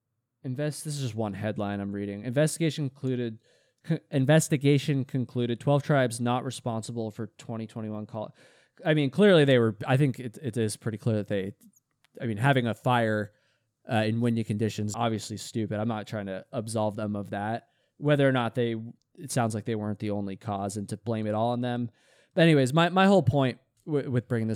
invest this is just one headline i'm reading investigation included... Investigation concluded 12 tribes not responsible for 2021. Call. I mean, clearly they were. I think it, it is pretty clear that they, I mean, having a fire uh, in windy conditions, obviously stupid. I'm not trying to absolve them of that, whether or not they, it sounds like they weren't the only cause and to blame it all on them. But, anyways, my, my whole point w- with bringing